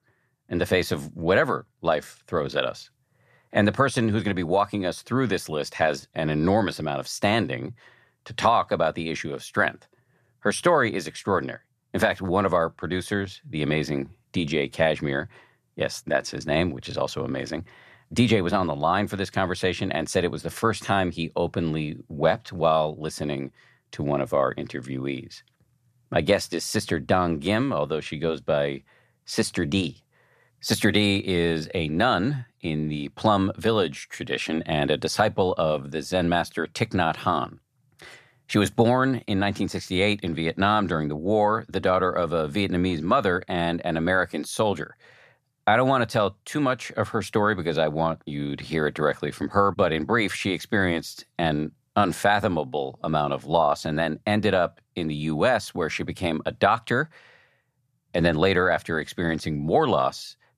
in the face of whatever life throws at us. And the person who's going to be walking us through this list has an enormous amount of standing to talk about the issue of strength. Her story is extraordinary. In fact, one of our producers, the amazing DJ Kashmir, yes, that's his name, which is also amazing. DJ was on the line for this conversation and said it was the first time he openly wept while listening to one of our interviewees. My guest is Sister Dong Gim, although she goes by Sister D. Sister D is a nun in the Plum Village tradition and a disciple of the Zen master Thich Nhat Hanh. She was born in 1968 in Vietnam during the war, the daughter of a Vietnamese mother and an American soldier. I don't want to tell too much of her story because I want you to hear it directly from her, but in brief, she experienced an unfathomable amount of loss and then ended up in the US where she became a doctor and then later after experiencing more loss